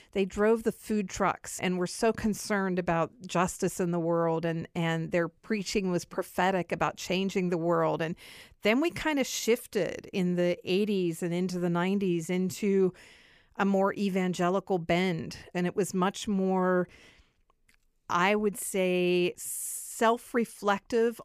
they drove the food trucks and were so concerned about justice in the world and and their preaching was prophetic about changing the world and then we kind of shifted in the 80s and into the 90s into a more evangelical bend and it was much more i would say Self reflective